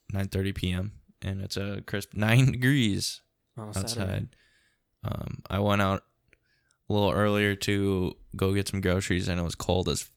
p.m and it's a crisp 9 degrees on outside um, i went out a little earlier to go get some groceries and it was cold as